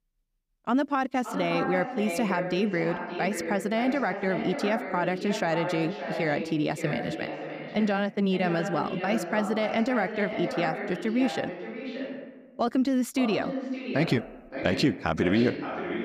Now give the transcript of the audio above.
On the podcast today, we are pleased to have Dave Rude, Vice President and Director of ETF Product and Strategy here at TD Asset Management. And Jonathan Needham, as well, Vice President and Director of ETF Distribution. Welcome to the studio. Thank you. Thank you. Happy to be here.